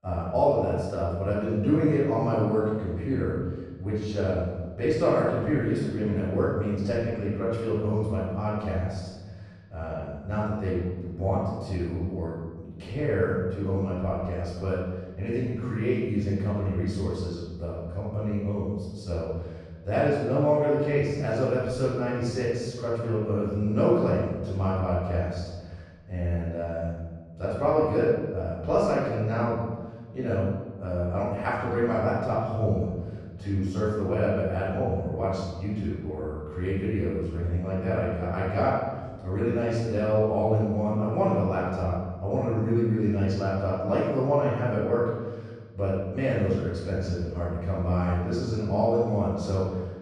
Uh, all of that stuff, but I've been doing it on my work computer, which, um, based on our computer use agreement at work, means technically Crutchfield owns my podcast. Uh, not that they want to or care to own my podcast, but anything you create using company resources, the company owns. So that is no longer the case. As of episode 96, Crutchfield has no claim to my podcast. And uh, that's probably good. Uh, plus, I can now. You know, uh, I don't have to bring my laptop home to surf the web at home or watch YouTube or create videos or anything like that. I got I got a really nice Dell all-in-one. I wanted a laptop. I wanted a really really nice laptop like the one I have at work, but man, those are expensive and hard to come by. This is an all-in-one, so.